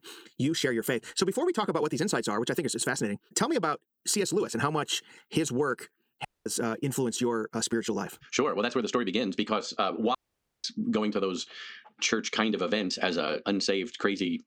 you share your faith. So, before we talk about what these insights are, which I think is, is fascinating, tell me about C.S. Lewis and how much his work has uh, influenced your uh, spiritual life. Sure. Well, that's where the story begins because uh, while going to those church kind of events as a unsaved, crazy,